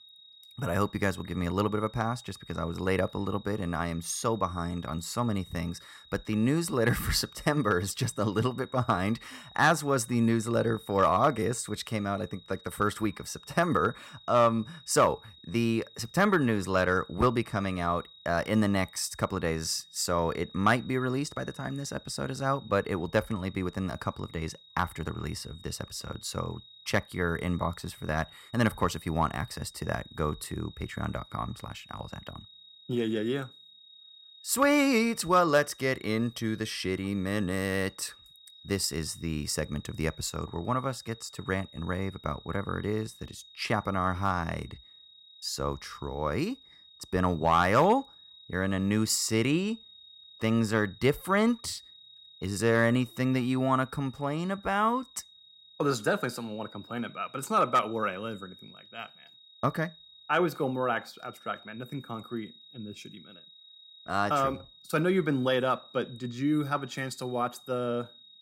But I hope you guys will give me a little bit of a pass just because I was laid up a little bit and I am so behind on so many things. But the newsletter for September is just a little bit behind, as was the newsletter for August, which came out, I think, like the first week of September. Um, so the September newsletter will be coming out uh, in the next couple of days. So it might be released by the time this episode is out, but it will definitely be within a couple of days after the release of this episode. So Check your inboxes for that. And then, of course, if you want access to that, go to patreon.com slash dawn. Yeah, yeah, yeah. Sweet! Well, let's get into the shitty minute. This is the segment of the episode where one of us gets to rant and rave about whatever it is that is chapping our hide. So, Troy, it's been a while. You're in a new city. Things are different. Is there anything that you want to complain about? Well, There's definitely someone I want to complain about, but it's not about where I live or anything like that, man. Okay. I always go more abstract, man. Nothing concrete in this shitty minute. Uh, true. Um, so I know you've been laid up, but did you have a chance to watch the